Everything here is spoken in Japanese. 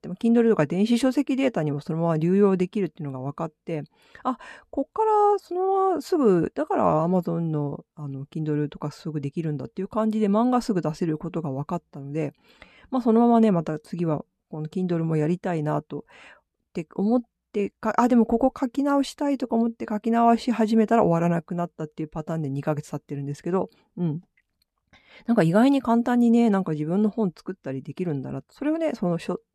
て Kindle とか電子書籍データにもそのまま流用できるっていうのが分かってあこっからそのまますぐだから Amazon の,あの Kindle とかすぐできるんだっていう感じで漫画すぐ出せることが分かったので、まあ、そのままねまた次はこの n d l e もやりたいなと思って。で,かあでもここ書き直したいとか思って書き直し始めたら終わらなくなったっていうパターンで2ヶ月経ってるんですけど、うん、なんか意外に簡単にねなんか自分の本作ったりできるんだなとそれをねその書